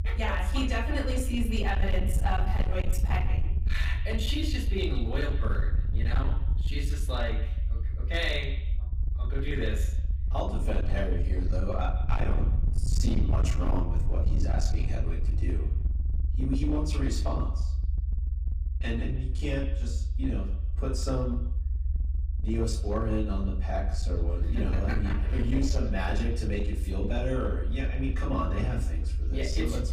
Yeah, like- he definitely sees the evidence of Hedwig's pecking. And she's just being a loyal bird, you know? She's just like, okay, okay I'll, I'll go do this. I'll defend Harry here though. I I don't see much wrong with what he's asking Hedwig to do. He he wants a response. And and he can't just, you know, put some Neosporin on the pecs, or what you know, I mean, or use some magic to make it feel better, or yeah, I mean, come on, they have things for this. Yeah, so let's, yeah, it, it's